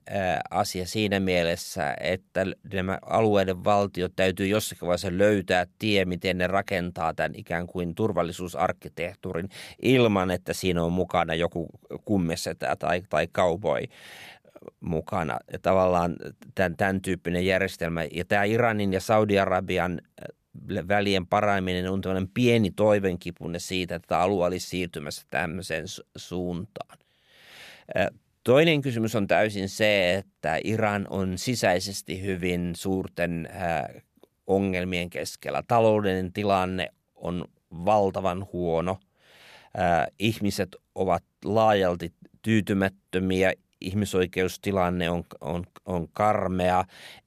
ä, asia siinä mielessä, että nämä alueiden valtiot täytyy jossakin vaiheessa löytää tie, miten ne rakentaa tämän ikään kuin turvallisuusarkkitehtuurin, ilman että siinä on mukana joku kummessa tai, tai cowboy mukana. Ja tavallaan tämän, tämän tyyppinen järjestelmä. Ja tämä Iranin ja Saudi-Arabian Välien paraiminen on pieni toivenkipunne siitä, että alue olisi siirtymässä tämmöiseen suuntaan. Toinen kysymys on täysin se, että Iran on sisäisesti hyvin suurten ongelmien keskellä. Taloudellinen tilanne on valtavan huono. Ihmiset ovat laajalti tyytymättömiä ihmisoikeustilanne on, on, on, karmea,